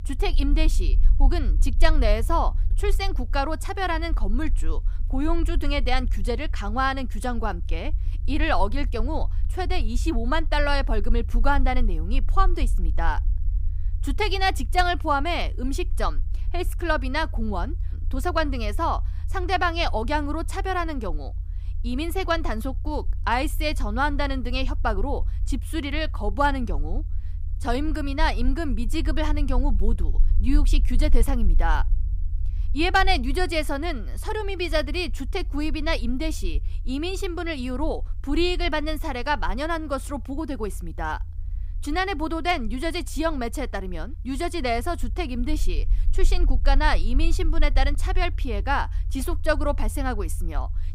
주택임대시 혹은 직장 내에서 출생국가로 차별하는 건물주, 고용주 등에 대한 규제를 강화하는 규정과 함께 이를 어길 경우 최대 25만 달러의 벌금을 부과한다는 내용이 포함돼 있습니다. 주택이나 직장을 포함해 음식점, 헬스클럽이나 공원, 도서관 등에서 상대방의 억양으로 차별하는 경우, 이민세관 단속국 아이스에 전화한다는 등의 협박으로 집수리를 거부하는 경우, 저임금이나 임금 미지급을 하는 경우 모두 뉴욕시 규제 대상입니다. 이에 반해 뉴저지에서는 서류미비자들이 주택 구입이나 임대 시 이민신분을 이유로 불이익을 받는 사례가 만연한 것으로 보고되고 있습니다. 지난해 보도된 뉴저지 지역 매체에 따르면 뉴저지 내에서 주택 임대 시 출신 국가나 이민신분에 따른 차별 피해가 지속적으로 발생하고 있으며